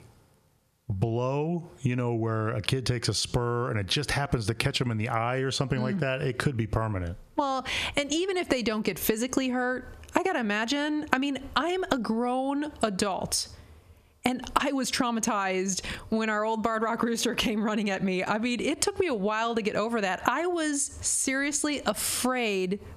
blow you know where a kid takes a spur and it just happens to catch them in the eye or something mm. like that it could be permanent well and even if they don't get physically hurt i gotta imagine i mean i'm a grown adult and I was traumatized when our old Bard Rock rooster came running at me. I mean, it took me a while to get over that. I was seriously afraid